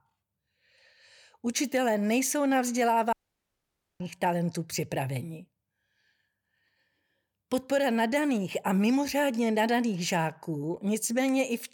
Učitelé nejsou na vzdělávání mimořádných talentů připraveni. Podpora nadaných a mimořádně nadaných žáků nicméně i v